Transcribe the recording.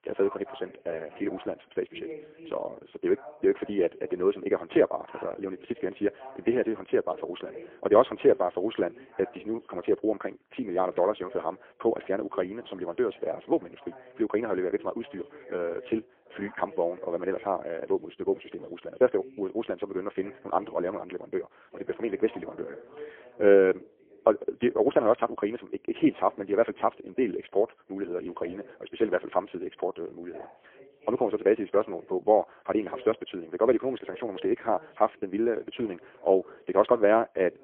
det er stadig kun 1% af hele Ruslands statsbudget. Så, så det, er jo ikke, det er jo ikke fordi, at, at det er noget, som ikke er håndterbart. Altså Leonid Pesitsky, han siger, at det her det er håndterbart for Rusland. Og det er også håndterbart for Rusland, at de nu kommer til at bruge omkring 10 milliarder dollars, jævnfører ham, på at fjerne Ukraine som leverandør til deres våbenindustri. Fordi Ukraine har jo leveret rigtig meget udstyr øh, til fly, kampvogn og hvad man ellers har af våbensystemer i Rusland. Og der skal Rusland så begynde at finde nogle andre og lave nogle andre leverandører. Og det bliver formentlig ikke vestlige leverandører jo. Og Rusland har jo også tabt Ukraine, som ikke helt tabt, men de har i hvert fald tabt en del eksportmuligheder i Ukraine, og i specielt i hvert fald fremtidige eksportmuligheder. Og nu kommer vi så tilbage til det spørgsmål på, hvor har det egentlig haft størst betydning. For det kan godt være, at de økonomiske sanktioner måske ikke har haft den vilde betydning. Og det kan også godt være, at